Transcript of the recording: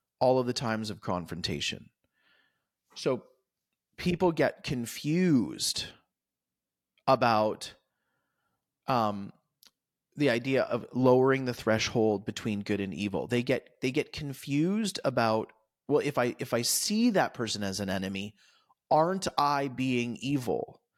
all of the times of confrontation. So people get confused about um, the idea of lowering the threshold between good and evil. They get they get confused about well if i if i see that person as an enemy aren't i being evil